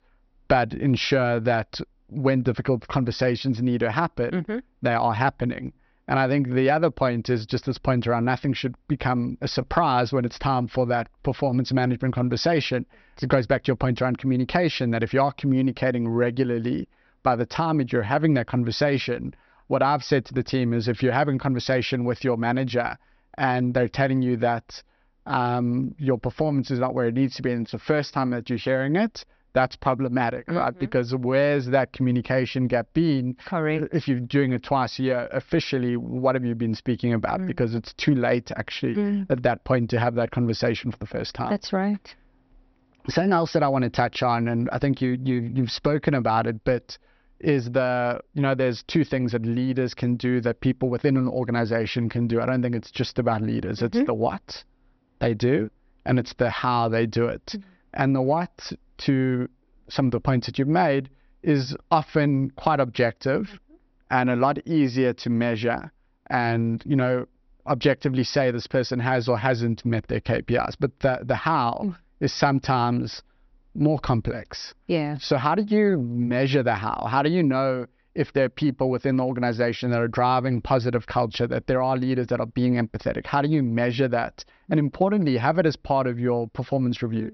but ensure that. When difficult conversations need to happen, mm-hmm. they are happening. And I think the other point is just this point around nothing should become a surprise when it's time for that performance management conversation. It goes back to your point around communication. That if you are communicating regularly, by the time that you're having that conversation, what I've said to the team is if you're having a conversation with your manager and they're telling you that um, your performance is not where it needs to be, and it's the first time that you're sharing it. That's problematic, mm-hmm. right? Because where's that communication gap been? Correct. If you're doing it twice a year officially, what have you been speaking about? Mm. Because it's too late actually mm. at that point to have that conversation for the first time. That's right. Something else that I want to touch on, and I think you you you've spoken about it, but is the, you know, there's two things that leaders can do that people within an organization can do. I don't think it's just about leaders. It's mm-hmm. the what they do and it's the how they do it. Mm. And the what to some of the points that you've made is often quite objective and a lot easier to measure and, you know, objectively say this person has or hasn't met their KPIs. But the, the how mm. is sometimes more complex. Yeah. So, how do you measure the how? How do you know if there are people within the organization that are driving positive culture, that there are leaders that are being empathetic? How do you measure that? And importantly, have it as part of your performance review.